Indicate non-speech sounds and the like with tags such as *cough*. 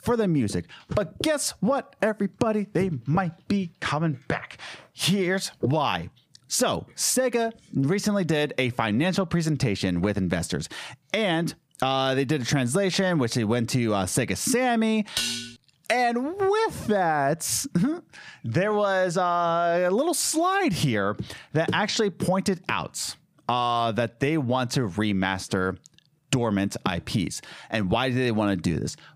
for the music. But guess what, everybody? They might be coming back. Here's why. So, Sega recently did a financial presentation with investors and uh, they did a translation, which they went to uh, Sega Sammy. And with that, *laughs* there was uh, a little slide here that actually pointed out uh, that they want to remaster dormant IPs. And why do they want to do this?